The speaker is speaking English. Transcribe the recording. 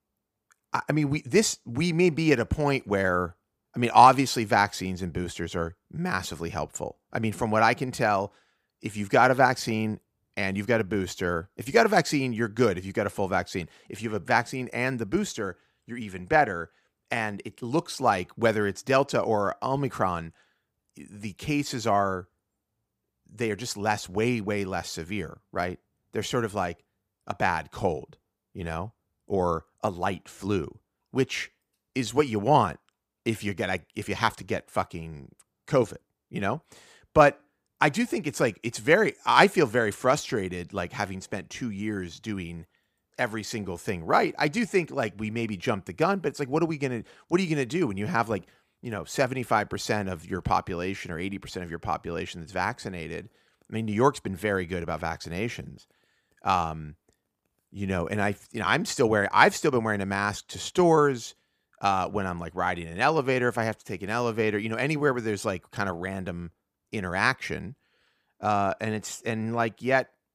I mean we this we may be at a point where I mean obviously vaccines and boosters are massively helpful I mean from what I can tell if you've got a vaccine and you've got a booster, if you've got a vaccine you're good if you've got a full vaccine if you have a vaccine and the booster you're even better and it looks like whether it's Delta or omicron the cases are they are just less way way less severe right they're sort of like a bad cold you know or. A light flu, which is what you want if you get, like, if you have to get fucking COVID, you know? But I do think it's like, it's very, I feel very frustrated, like having spent two years doing every single thing right. I do think like we maybe jumped the gun, but it's like, what are we going to, what are you going to do when you have like, you know, 75% of your population or 80% of your population that's vaccinated? I mean, New York's been very good about vaccinations. Um, you know and i you know i'm still wearing i've still been wearing a mask to stores uh when i'm like riding in an elevator if i have to take an elevator you know anywhere where there's like kind of random interaction uh and it's and like yet